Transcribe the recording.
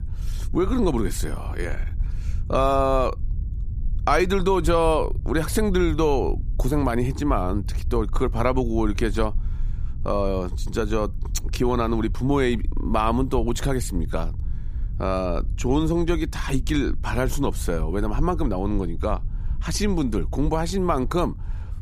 그런가 모르겠어요 예 어~ 아이들도 저~ 우리 학생들도 고생 많이 했지만 특히 또 그걸 바라보고 이렇게 저~ 어~ 진짜 저~ 기원하는 우리 부모의 마음은 또 오직 하겠습니까 아~ 어, 좋은 성적이 다 있길 바랄 순 없어요 왜냐면한 만큼 나오는 거니까 하신 분들 공부하신 만큼